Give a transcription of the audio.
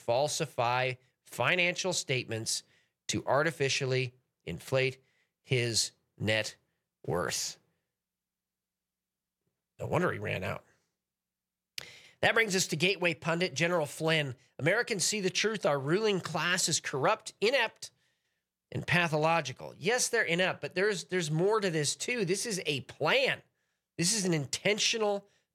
falsify financial statements to artificially inflate his net worth. No wonder he ran out. That brings us to Gateway pundit General Flynn. Americans see the truth. Our ruling class is corrupt, inept, and pathological. Yes, they're inept, but there's there's more to this too. This is a plan. This is an intentional